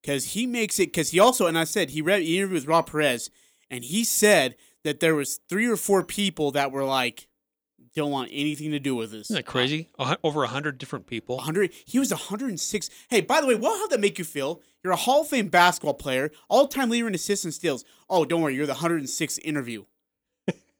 because he makes it because he also and i said he read the interview with rob perez and he said that there was three or four people that were like don't want anything to do with this isn't that uh, crazy over 100 different people 100 he was 106 hey by the way well how'd that make you feel you're a hall of fame basketball player all-time leader in assists and steals oh don't worry you're the 106th interview